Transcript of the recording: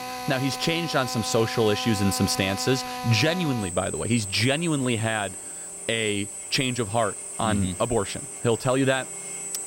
Now, he's changed on some social issues and some stances. Genuinely, by the way, he's genuinely had a change of heart on mm-hmm. abortion. He'll tell you that.